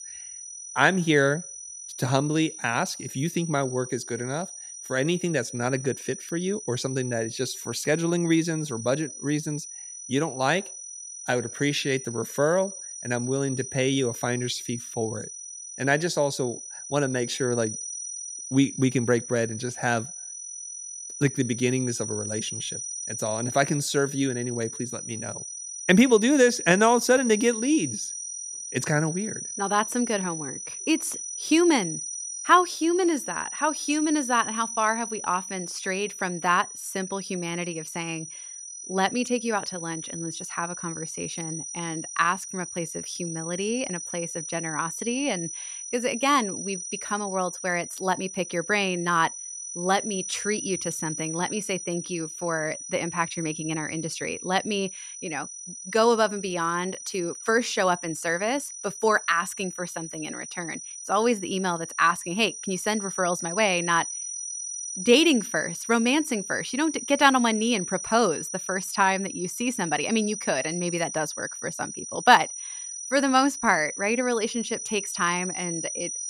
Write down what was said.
I'm here to humbly ask if you think my work is good enough for anything that's not a good fit for you or something that is just for scheduling reasons or budget reasons you don't like i would appreciate the referral and i'm willing to pay you a finder's fee for it and i just also want to make sure like we we can break bread and just have like the beginnings of a relationship it's all and if i can serve you in any way please let me know and people do this and all of a sudden they get leads it's kind of weird now that's some good homework it's human how human is that how human is that and how far have we often strayed from that simple humanity of saying let me take you out to lunch and let's just have a conversation and ask from a place of humility and a place of generosity and because again we've become a world where it's let me pick your brain not let me treat you to something let me say thank you for the impact you're making in our industry let me you know go above and beyond to first show up in service before asking for something in return it's always the email that's asking hey can you send referrals my way not Dating first, romancing first. You don't get down on one knee and propose the first time that you see somebody. I mean, you could, and maybe that does work for some people, but for the most part, right? A relationship takes time and it